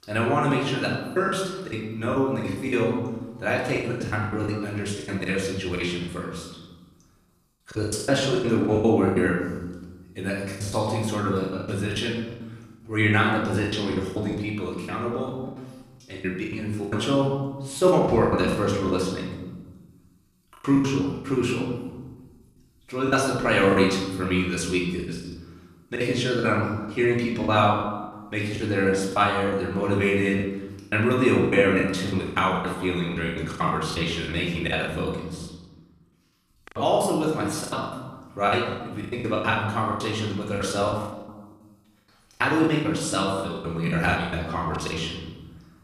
And I want to make sure that first they know and they feel that I've taken the time to really understand their situation first. Because, especially in the role where you're in a consulting sort of a, a position, where you're not in a position where you're holding people accountable and you're being influential so important that first we're listening crucial crucial truly so really that's the priority t- for me this week is making sure that i'm hearing people out making sure they're inspired they're motivated and i'm really aware and in tune with how they're feeling during the conversation and making that a focus but also with myself right if we think about having conversations with ourselves how do we make ourselves feel when we are having that conversation